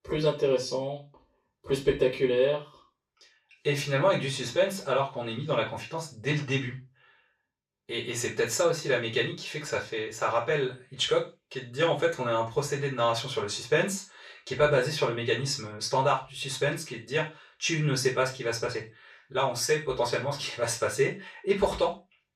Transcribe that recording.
plus intéressant, plus spectaculaire. Et finalement avec du suspense alors qu'on est mis dans la confidence dès le début. Et, et c'est peut-être ça aussi la mécanique qui fait que ça fait, ça rappelle Hitchcock, qui est de dire en fait on a un procédé de narration sur le suspense qui n'est pas basé sur le mécanisme standard du suspense qui est de dire tu ne sais pas ce qui va se passer. Là on sait potentiellement ce qui va se passer et pourtant.